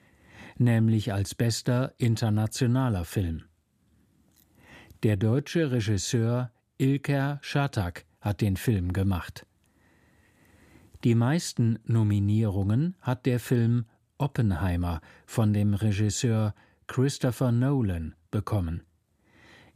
nämlich als bester internationaler Film. Der deutsche Regisseur Ilker Schatak hat den Film gemacht. Die meisten Nominierungen hat der Film Oppenheimer von dem Regisseur. Christopher Nolan bekommen.